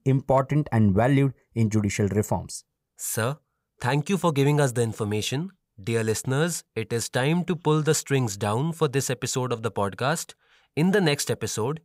important and valued in judicial reforms. Sir, thank you for giving us the information. Dear listeners, it is time to pull the strings down for this episode of the podcast. In the next episode,